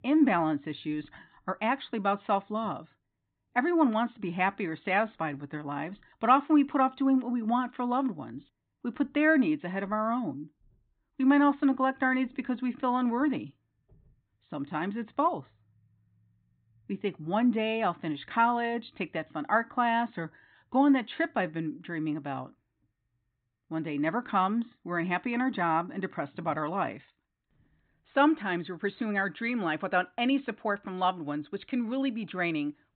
imbalance issues are actually about self-love. Everyone wants to be happy or satisfied with their lives, but often we put off doing what we want for loved ones. We put their needs ahead of our own. We might also neglect our needs because we feel unworthy. Sometimes it's both. We think one day I'll finish college, take that fun art class, or go on that trip I've been dreaming about. One day never comes, we're unhappy in our job and depressed about our life. Sometimes we're pursuing our dream life without any support from loved ones, which can really be draining.